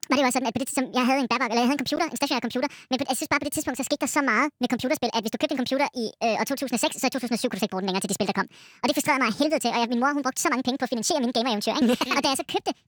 var det jo også sådan, at på det som jeg havde en babakoff, eller jeg havde en computer, en stationær computer, men på, jeg synes bare på det tidspunkt, så skete der så meget med computerspil, at hvis du købte en computer i øh, 2006, så i 2007 kunne du slet ikke bruge den længere til de spil, der kom. Og det frustrerede mig af helvede til, og jeg, min mor hun brugte så mange penge på at finansiere min gamer ikke? og da jeg så købte